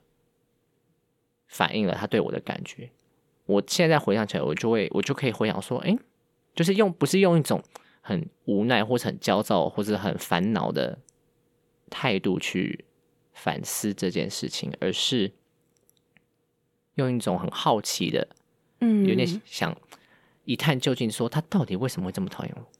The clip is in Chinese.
反映了他对我的感觉，我现在回想起来，我就会我就可以回想说，哎、欸，就是用不是用一种很无奈，或是很焦躁，或是很烦恼的态度去。反思这件事情，而是用一种很好奇的，嗯，有点想一探究竟，说他到底为什么会这么讨厌我？嗯